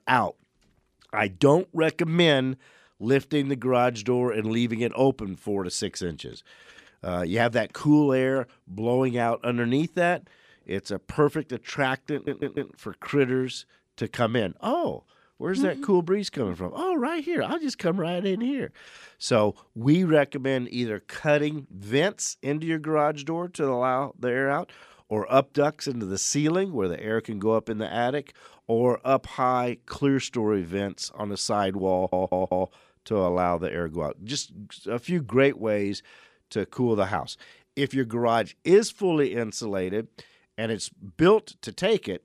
out. I don't recommend lifting the garage door and leaving it open four to six inches. Uh, You have that cool air blowing out underneath that, it's a perfect attractant for critters to come in. Oh, Where's that cool breeze coming from? Oh, right here. I'll just come right in here. So, we recommend either cutting vents into your garage door to allow the air out, or up ducts into the ceiling where the air can go up in the attic, or up high clear story vents on the sidewall to allow the air to go out. Just a few great ways to cool the house. If your garage is fully insulated and it's built to take it,